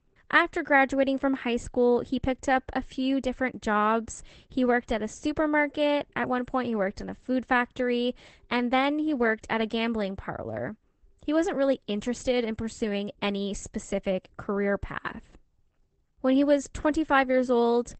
After graduating from high school, he picked up a few different jobs. He worked at a supermarket, at one point he worked in a food factory, and then he worked at a gambling parlor. He wasn't really interested in pursuing any specific career path. When he was 25 years old,